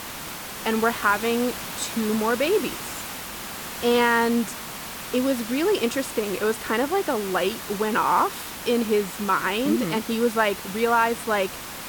and we're having two more babies. And it was really interesting. It was kind of like a light went off in his mind mm-hmm. and he was like, realized, like,